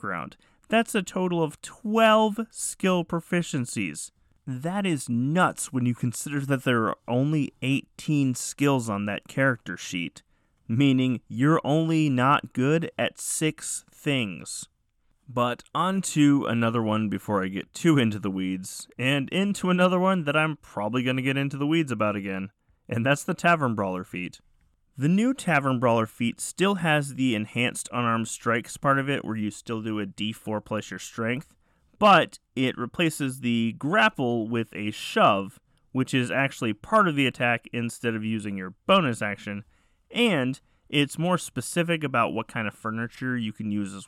That's a total of 12 skill proficiencies. That is nuts when you consider that there are only 18 skills on that character sheet. Meaning, you're only not good at 6 things. But on to another one before I get too into the weeds, and into another one that I'm probably going to get into the weeds about again. And that's the Tavern Brawler feat. The new Tavern Brawler feat still has the Enhanced Unarmed Strikes part of it where you still do a d4 plus your strength but it replaces the grapple with a shove which is actually part of the attack instead of using your bonus action and it's more specific about what kind of furniture you can use as